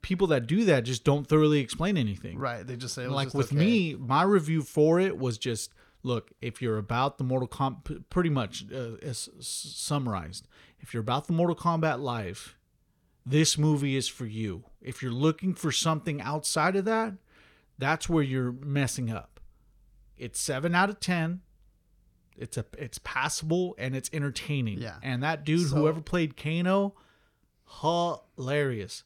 people that do that just don't thoroughly explain anything right they just say it was like just with okay. me my review for it was just look if you're about the mortal comp, pretty much uh, as summarized if you're about the mortal Kombat life this movie is for you. If you're looking for something outside of that, that's where you're messing up. It's 7 out of 10. It's a it's passable and it's entertaining. Yeah. And that dude so, whoever played Kano, hilarious.